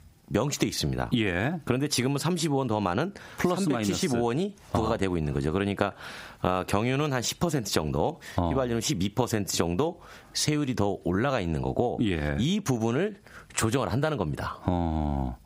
명시돼 있습니다. 예. 그런데 지금은 35원 더 많은 375원이 부과가 어. 되고 있는 거죠. 그러니까 어, 경유는 한10% 정도, 어. 휘발유는 12% 정도 세율이 더 올라가 있는 거고 예. 이 부분을 조정을 한다는 겁니다. 어.